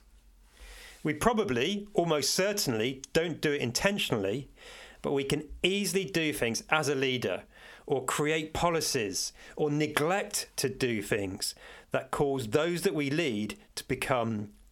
We probably, almost certainly, don't do it intentionally, but we can easily do things as a leader or create policies or neglect to do things that cause those that we lead to become